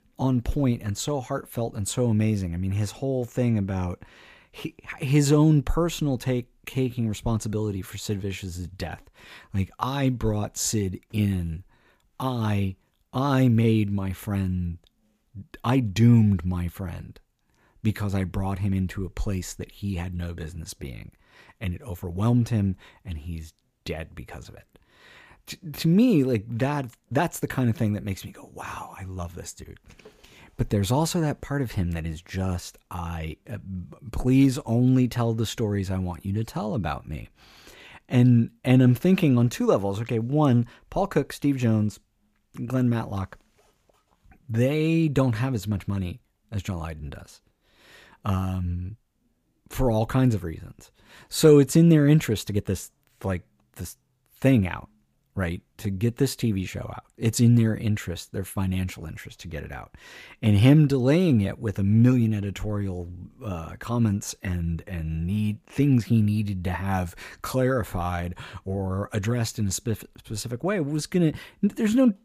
on point and so heartfelt and so amazing i mean his whole thing about he, his own personal take, taking responsibility for sid Vicious's death like i brought sid in i i made my friend i doomed my friend because i brought him into a place that he had no business being and it overwhelmed him and he's dead because of it to me, like that—that's the kind of thing that makes me go, "Wow, I love this dude." But there's also that part of him that is just, "I, uh, please only tell the stories I want you to tell about me." And and I'm thinking on two levels. Okay, one: Paul Cook, Steve Jones, Glenn Matlock—they don't have as much money as John Lydon does, um, for all kinds of reasons. So it's in their interest to get this like this thing out right to get this TV show out it's in their interest their financial interest to get it out and him delaying it with a million editorial uh comments and and need things he needed to have clarified or addressed in a spef- specific way was going to there's no